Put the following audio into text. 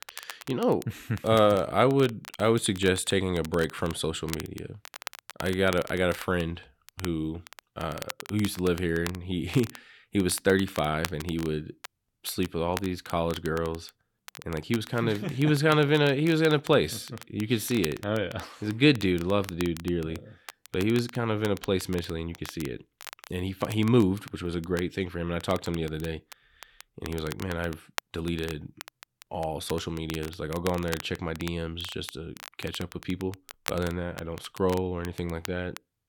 You know, uh, I would I would suggest taking a break from social media. I got a I got a friend who uh, who used to live here, and he he was thirty five, and he would sleep with all these college girls, and like he was kind of he was kind of in a he was in a place you could see it. Oh yeah, he's a good dude, love the dude dearly, but he was kind of in a place mentally, and you could see it. And he he moved, which was a great thing for him. And I talked to him the other day, and he was like, "Man, I've deleted." all social medias like i'll go on there and check my dms just to catch up with people but other than that i don't scroll or anything like that